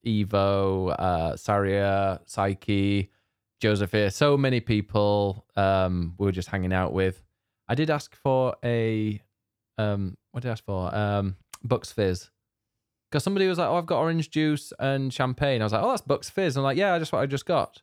Evo, uh, Saria, Psyche, Joseph here. So many people. Um, we were just hanging out with. I did ask for a um what did you ask for um bucks fizz because somebody was like oh i've got orange juice and champagne i was like oh that's bucks fizz i'm like yeah that's what i just got